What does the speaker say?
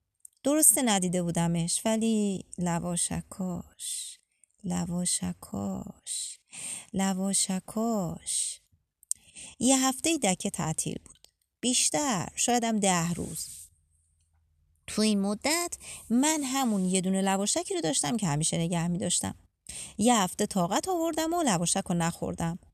درست ندیده بودمش ولی لواشکاش لواشکاش لواشکاش یه هفته ای دکه تعطیل بود بیشتر شایدم ده روز تو این مدت من همون یه دونه لواشکی رو داشتم که همیشه نگه می داشتم یه هفته طاقت آوردم و لواشک رو نخوردم